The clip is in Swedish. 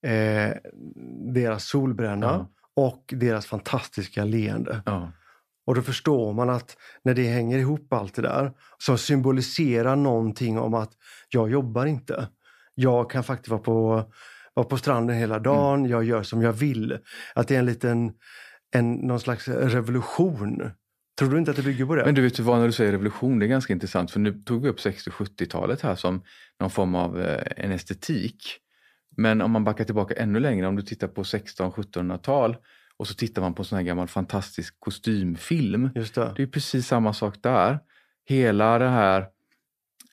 deras solbränna ja. och deras fantastiska leende. Ja. Och då förstår man att när det hänger ihop allt det där så symboliserar någonting om att jag jobbar inte. Jag kan faktiskt vara på, vara på stranden hela dagen, mm. jag gör som jag vill. Att det är en liten, en, någon slags revolution. Tror du inte att det bygger på det? Men du vet ju vad, när du säger revolution, det är ganska intressant. För nu tog vi upp 60 70-talet här som någon form av eh, en estetik. Men om man backar tillbaka ännu längre, om du tittar på 16 och 1700-tal och så tittar man på en sån här gammal fantastisk kostymfilm. Just det. det är precis samma sak där. Hela det här